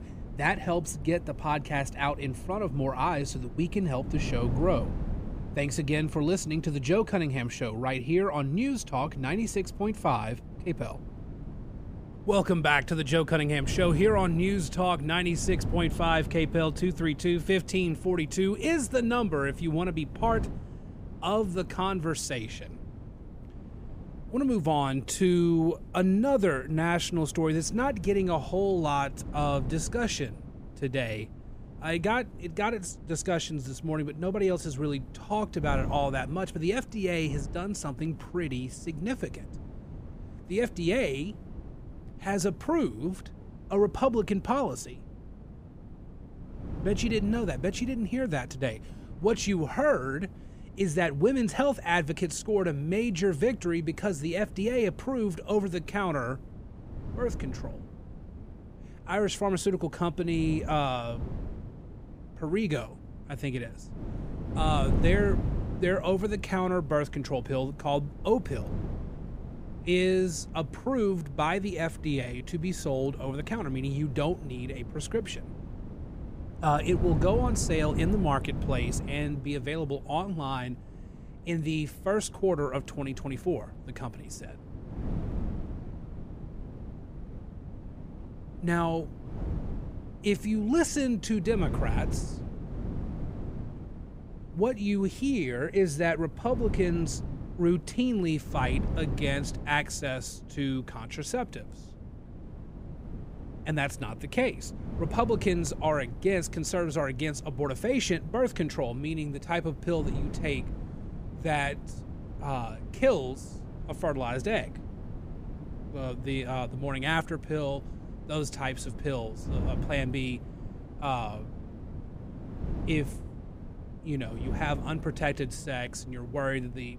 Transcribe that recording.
That helps get the podcast out in front of more eyes so that we can help the show grow. Thanks again for listening to The Joe Cunningham Show right here on News Talk 96.5 KPL. Welcome back to the Joe Cunningham Show here on News Talk ninety six point five KPL 1542 is the number if you want to be part of the conversation. I want to move on to another national story that's not getting a whole lot of discussion today. I got it got its discussions this morning, but nobody else has really talked about it all that much. But the FDA has done something pretty significant. The FDA. Has approved a Republican policy. Bet you didn't know that. Bet you didn't hear that today. What you heard is that women's health advocates scored a major victory because the FDA approved over the counter birth control. Irish pharmaceutical company uh, Perigo, I think it is, uh, their they're over the counter birth control pill called Opil. Is approved by the FDA to be sold over the counter, meaning you don't need a prescription. Uh, it will go on sale in the marketplace and be available online in the first quarter of 2024, the company said. Now, if you listen to Democrats, what you hear is that Republicans Routinely fight against access to contraceptives, and that's not the case. Republicans are against, conservatives are against abortifacient birth control, meaning the type of pill that you take that uh, kills a fertilized egg. Well, the uh, the morning after pill, those types of pills, the, uh, Plan B. Uh, if you know you have unprotected sex and you're worried that the,